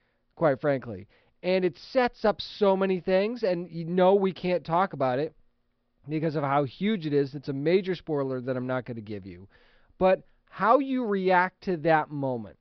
quite frankly and it sets up so many things and you know we can't talk about it because of how huge it is it's a major spoiler that i'm not going to give you but how you react to that moment